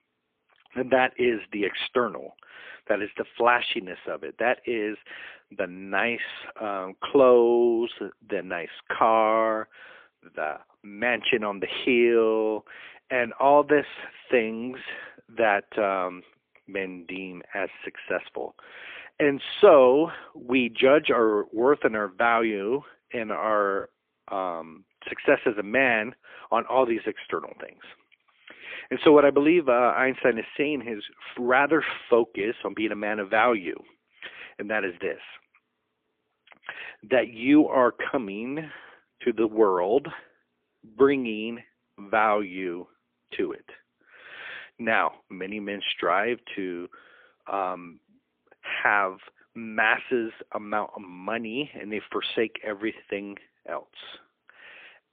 And that is the external, that is the flashiness of it, that is the nice um, clothes, the nice car, the mansion on the hill, and all these things that. Um, Men deem as successful. And so we judge our worth and our value and our um, success as a man on all these external things. And so, what I believe uh, Einstein is saying is rather focus on being a man of value. And that is this that you are coming to the world bringing value to it. Now, many men strive to um, have masses amount of money, and they forsake everything else.